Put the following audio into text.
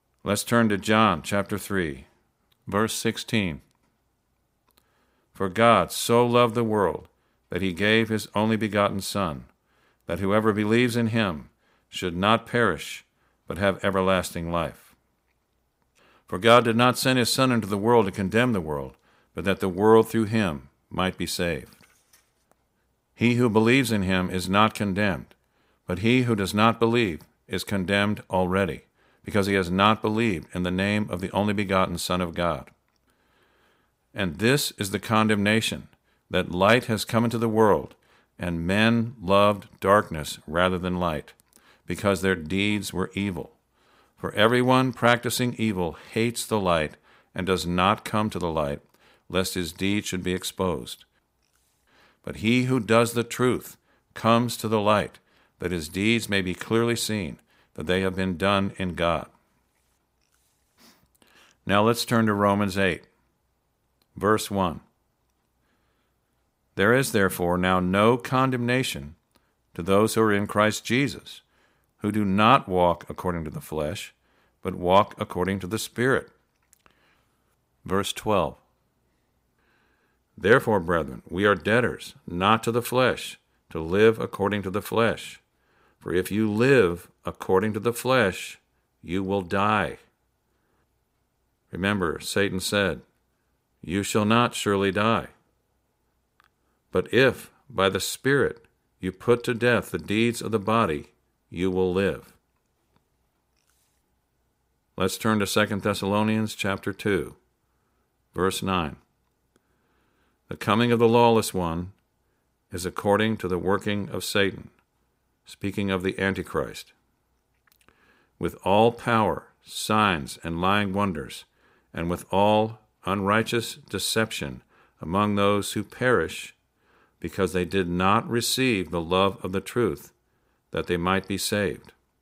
Let's turn to John chapter 3, verse 16. For God so loved the world that he gave his only begotten Son, that whoever believes in him should not perish, but have everlasting life. For God did not send his Son into the world to condemn the world, but that the world through him might be saved. He who believes in him is not condemned, but he who does not believe is condemned already, because he has not believed in the name of the only begotten Son of God. And this is the condemnation that light has come into the world and men loved darkness rather than light because their deeds were evil for everyone practicing evil hates the light and does not come to the light lest his deeds should be exposed but he who does the truth comes to the light that his deeds may be clearly seen that they have been done in God Now let's turn to Romans 8 Verse 1. There is therefore now no condemnation to those who are in Christ Jesus, who do not walk according to the flesh, but walk according to the Spirit. Verse 12. Therefore, brethren, we are debtors not to the flesh to live according to the flesh, for if you live according to the flesh, you will die. Remember, Satan said, you shall not surely die but if by the spirit you put to death the deeds of the body you will live. let's turn to second thessalonians chapter two verse nine the coming of the lawless one is according to the working of satan speaking of the antichrist with all power signs and lying wonders and with all. Unrighteous deception among those who perish because they did not receive the love of the truth that they might be saved.